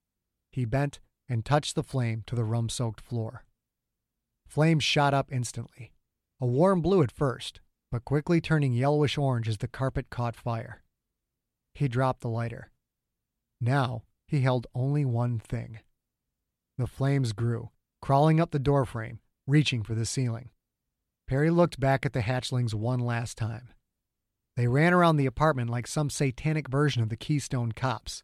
He bent and touched the flame to the rum-soaked floor flames shot up instantly a warm blue at first but quickly turning yellowish orange as the carpet caught fire he dropped the lighter now he held only one thing the flames grew crawling up the door frame reaching for the ceiling perry looked back at the hatchlings one last time they ran around the apartment like some satanic version of the keystone cops